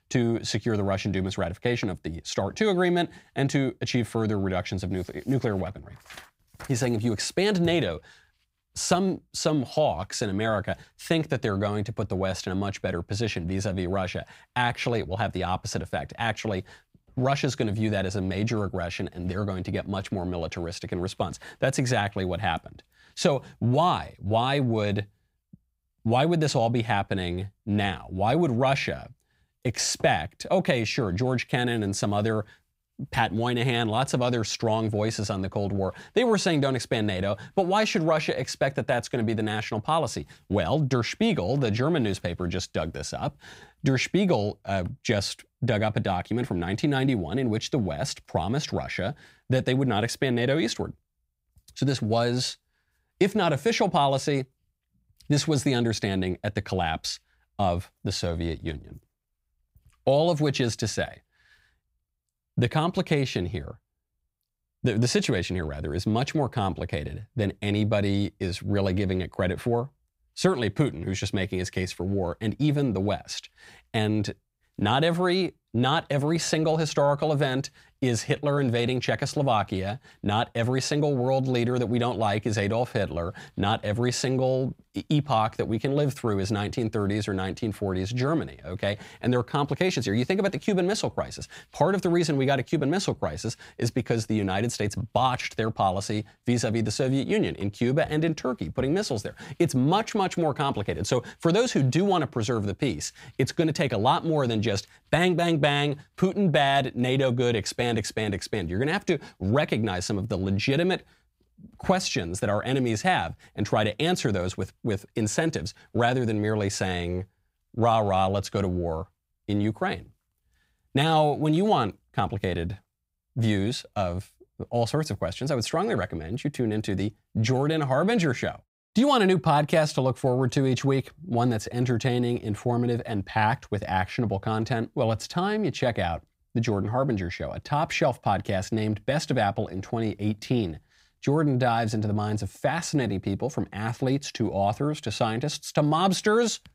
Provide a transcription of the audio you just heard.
to secure the Russian Duma's ratification of the START II agreement and to achieve further reductions of nu- nuclear weaponry. He's saying if you expand NATO, some some Hawks in America think that they're going to put the West in a much better position vis-a-vis Russia. Actually, it will have the opposite effect. Actually, Russia's gonna view that as a major aggression, and they're going to get much more militaristic in response. That's exactly what happened. So why? Why would why would this all be happening now? Why would Russia expect, okay, sure, George Kennan and some other Pat Moynihan, lots of other strong voices on the Cold War, they were saying don't expand NATO, but why should Russia expect that that's going to be the national policy? Well, Der Spiegel, the German newspaper, just dug this up. Der Spiegel uh, just dug up a document from 1991 in which the West promised Russia that they would not expand NATO eastward. So, this was, if not official policy, this was the understanding at the collapse of the Soviet Union. All of which is to say, the complication here, the, the situation here rather, is much more complicated than anybody is really giving it credit for. Certainly, Putin, who's just making his case for war, and even the West, and not every not every single historical event. Is Hitler invading Czechoslovakia? Not every single world leader that we don't like is Adolf Hitler. Not every single epoch that we can live through is 1930s or 1940s Germany, okay? And there are complications here. You think about the Cuban Missile Crisis. Part of the reason we got a Cuban Missile Crisis is because the United States botched their policy vis a vis the Soviet Union in Cuba and in Turkey, putting missiles there. It's much, much more complicated. So for those who do want to preserve the peace, it's going to take a lot more than just bang, bang, bang, Putin bad, NATO good, expand. Expand, expand, expand. You're going to have to recognize some of the legitimate questions that our enemies have and try to answer those with, with incentives rather than merely saying, rah, rah, let's go to war in Ukraine. Now, when you want complicated views of all sorts of questions, I would strongly recommend you tune into the Jordan Harbinger Show. Do you want a new podcast to look forward to each week? One that's entertaining, informative, and packed with actionable content? Well, it's time you check out. The Jordan Harbinger Show, a top shelf podcast named Best of Apple in 2018. Jordan dives into the minds of fascinating people from athletes to authors to scientists to mobsters